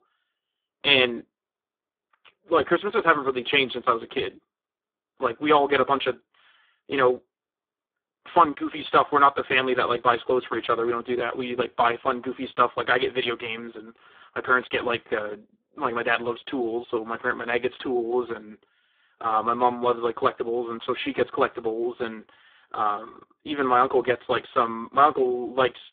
and like Christmases haven't really changed since I was a kid. like we all get a bunch of you know fun goofy stuff. we're not the family that like buys clothes for each other. We don't do that we like buy fun goofy stuff like I get video games and my parents get like uh like my dad loves tools, so my parent my dad gets tools, and uh my mom loves like collectibles, and so she gets collectibles and um, even my uncle gets like some. My uncle likes.